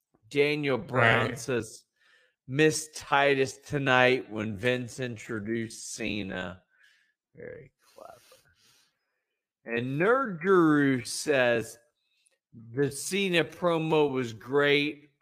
Daniel Brown right. says, "Miss Titus tonight when Vince introduced Cena, very clever." And nerd Guru says, "The Cena promo was great.